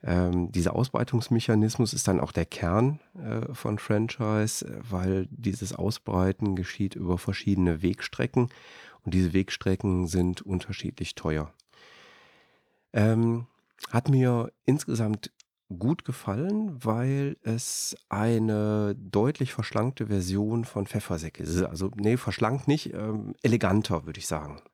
dieser Ausbreitungsmechanismus ist dann auch der Kern äh, von Franchise, weil dieses Ausbreiten geschieht über verschiedene Wegstrecken und diese Wegstrecken sind unterschiedlich teuer. Ähm, hat mir insgesamt Gut gefallen, weil es eine deutlich verschlankte Version von Pfeffersäcke ist. Also, nee, verschlankt nicht, ähm, eleganter, würde ich sagen.